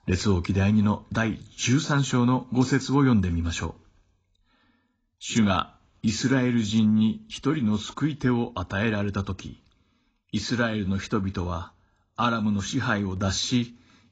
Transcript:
列王き第2の第13章の五節を読んでみましょう。主がイスラエル人に一人の救い手を与えられた時、イスラエルの人々はアラムの支配を脱し